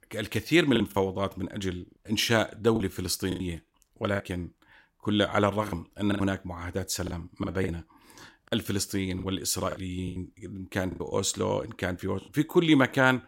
الكثير من المفاوضات من أجل إنشاء دولة فلسطينية ولكن كل على الرغم أن هناك معاهدات سلام ما بين الفلسطينيين والإسرائيليين إن كان في أوسلو إن كان في أوسلو في كل مكان